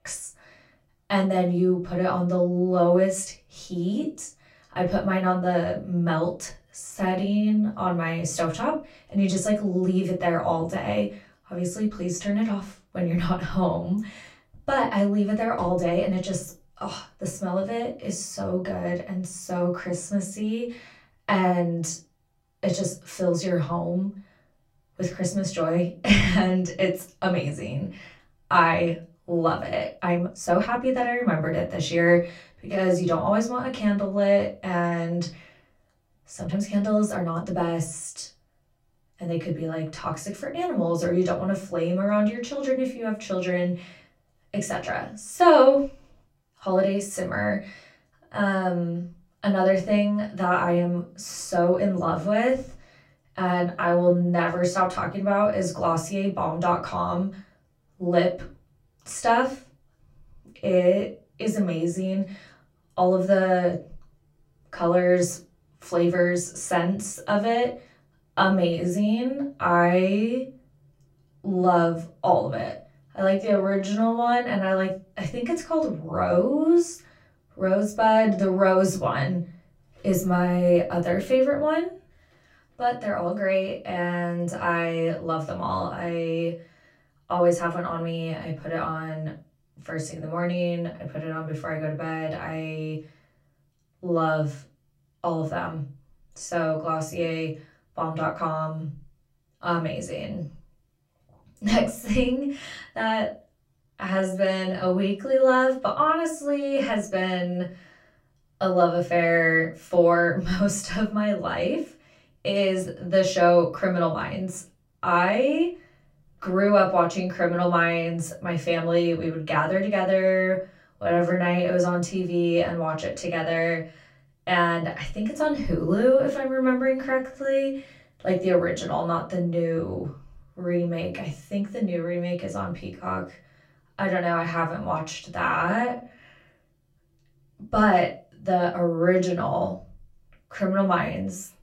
And then you put it on the lowest heat. I put mine on the melt setting on my stovetop and you just like leave it there all day. Obviously, please turn it off when you're not home. But I leave it there all day and it just oh, the smell of it is so good and so Christmassy and it just fills your home with Christmas joy and it's amazing. I Love it. I'm so happy that I remembered it this year because you don't always want a candle lit. And sometimes candles are not the best and they could be like toxic for animals, or you don't want to flame around your children if you have children, etc. So holiday simmer. Um another thing that I am so in love with and I will never stop talking about is GlossierBalm.com lip stuff it is amazing all of the colors flavors scents of it amazing i love all of it i like the original one and i like i think it's called rose rosebud the rose one is my other favorite one but they're all great and i love them all i always have one on me i put it on first thing in the morning i put it on before i go to bed i love all of them so glossier bomb.com amazing next thing that has been a weekly love but honestly has been a love affair for most of my life is the show criminal minds i Grew up watching Criminal Minds. My family, we would gather together whatever night it was on TV and watch it together. And I think it's on Hulu, if I'm remembering correctly. Like the original, not the new remake. I think the new remake is on Peacock. I don't know. I haven't watched that. But the original Criminal Minds